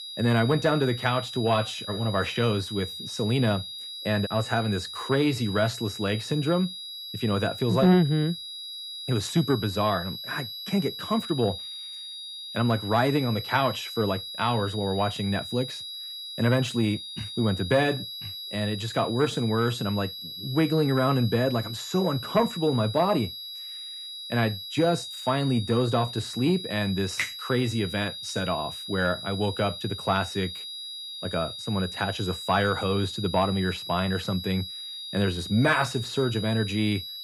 And then I went down to the couch to watch one of our shows with Selena. And I was having this crazy restless leg syndrome, if you know what that feels like. Mm-hmm. It was super bizarre. And I'm like, I can't get comfortable. And I'm like writhing on the couch for like hours while we're watching Netflix. And eventually we went to bed and it just got worse and worse. And I'm like wiggling around in bed. Like I'm so uncomfortable in my body and i just finally dozed off to sleep and this crazy event set off where i woke up to the classic like a, someone attaches a fire hose to the bottom of your spine or something and there's this massive surge of energy